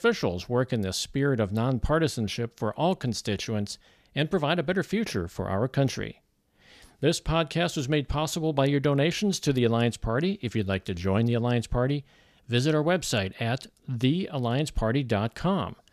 work in the spirit of nonpartisanship for all constituents and provide a better future for our country. This podcast was made possible by your donations to the Alliance Party. If you'd like to join the Alliance Party, visit our website at theallianceparty.com.